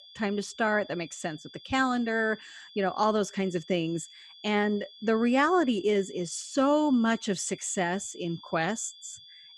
time to start that makes sense with the calendar you know all those kinds of things and the reality is is so much of success in quests